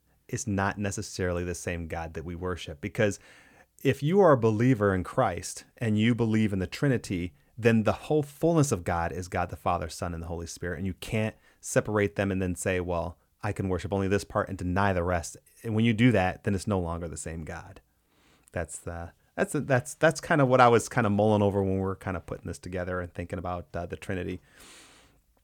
it's not necessarily the same God that we worship. Because if you are a believer in Christ and you believe in the Trinity, then the whole fullness of God is God the Father, Son, and the Holy Spirit. And you can't separate them and then say, well, I can worship only this part and deny the rest. And when you do that, then it's no longer the same God. That's, uh, that's that's that's that's kind of what I was kind of mulling over when we were kind of putting this together and thinking about uh, the Trinity.